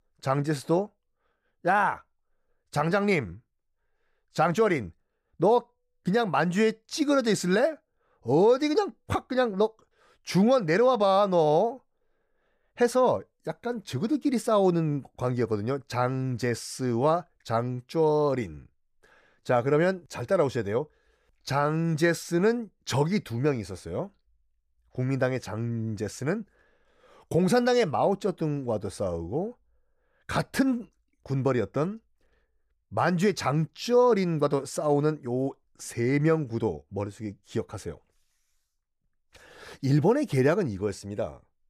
장제스도? 야 장장님 장쩌린 너 그냥 만주에 찌그러져 있을래 어디 그냥 팍 그냥 너 중원 내려와봐 너 해서 약간 저 적들끼리 싸우는 관계였거든요 장제스와 장쩌린 자 그러면 잘 따라오셔야 돼요 장제스는 적이 두명 있었어요 국민당의 장제스는 공산당의 마오쩌둥과도 싸우고 같은 군벌이었던 만주의 장쩌린과도 싸우는 요세명 구도 머릿속에 기억하세요. 일본의 계략은 이거였습니다.